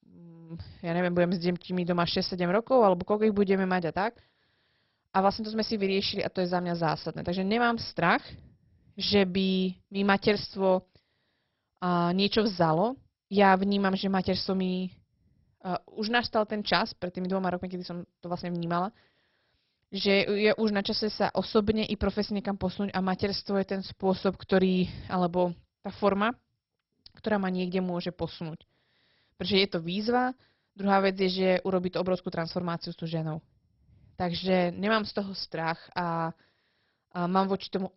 ja neviem, budem s deťmi doma 6-7 rokov, alebo koľko ich budeme mať a tak. A vlastne to sme si vyriešili a to je za mňa zásadné. Takže nemám strach, že by mi materstvo uh, niečo vzalo. Ja vnímam, že materstvo mi uh, už nastal ten čas, pred tými dvoma rokmi, kedy som to vlastne vnímala, že je už na čase sa osobne i profesne kam posunúť a materstvo je ten spôsob, ktorý, alebo tá forma, ktorá ma niekde môže posunúť. Pretože je to výzva. Druhá vec je, že urobiť obrovskú transformáciu s tú ženou. Takže nemám z toho strach a, a mám voči tomu